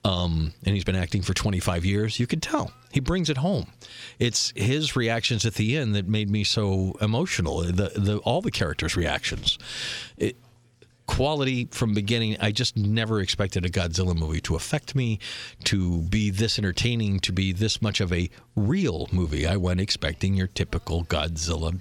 Um, and he's been acting for 25 years you can tell he brings it home. It's his reactions at the end that made me so emotional the the all the characters reactions it, quality from beginning I just never expected a Godzilla movie to affect me to be this entertaining to be this much of a real movie. I went expecting your typical Godzilla